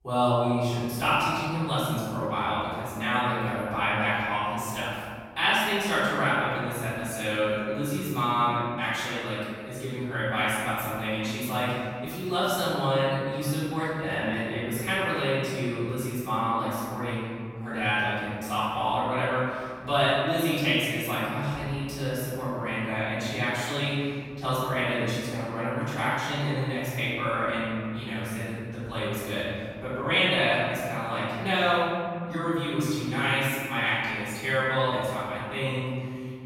well, we should stop teaching him lessons for a while because now they've got to buy back all his stuff. As things start to wrap up in this episode, Lizzie's mom actually like is giving her advice about something and she's like if you love someone you support them and it was kind of relating to Lizzie's mom like supporting her dad like in softball or whatever but Lizzie takes it as like, oh I need to support Miranda and she actually tells Miranda that she's gonna run a retraction in the next paper and you know say that the play was good. but Miranda is kind of like no. Your review was too nice. My acting is terrible. It's not my thing.